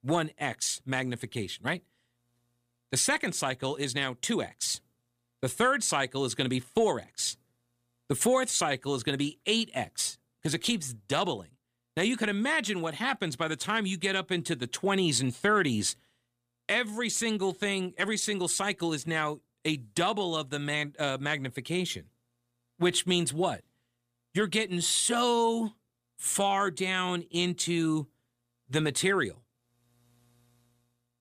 1x magnification, right? The second cycle is now 2x. The third cycle is going to be 4x. The fourth cycle is going to be 8x because it keeps doubling. Now you can imagine what happens by the time you get up into the 20s and 30s. Every single thing, every single cycle is now a double of the man, uh, magnification, which means what? You're getting so far down into the material